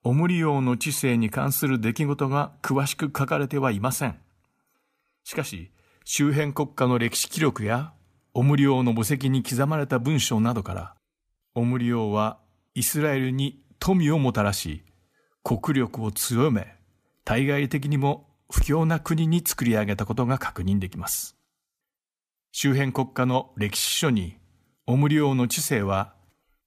オムリオの知性に関する出来事が詳しく書かれてはいません。しかし、周辺国家の歴史記録や、オムリオーの墓石に刻まれた文章などから、オムリオーはイスラエルに富をもたらし、国力を強め、対外的にも不況な国に作り上げたことが確認できます。周辺国家の歴史書に、オムリオーの知性は